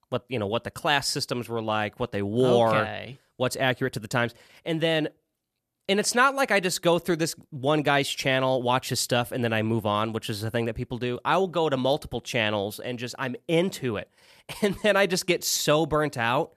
what you know? What the class systems were like? What they wore? Okay. What's accurate to the times? And then, and it's not like I just go through this one guy's channel, watch his stuff, and then I move on, which is a thing that people do. I will go to multiple channels and just I'm into it, and then I just get so burnt out